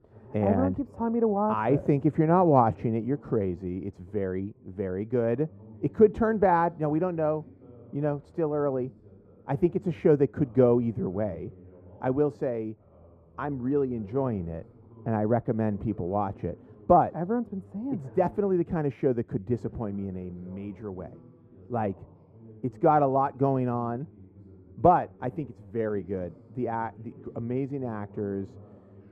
And everyone keeps telling me to watch I this. think if you're not watching it, you're crazy. It's very, very good. It could turn bad. No, we don't know. You know, it's still early. I think it's a show that could go either way. I will say, I'm really enjoying it, and I recommend people watch it. But everyone's been saying it's that. definitely the kind of show that could disappoint me in a major way. Like, it's got a lot going on, but I think it's very good. The the amazing actors.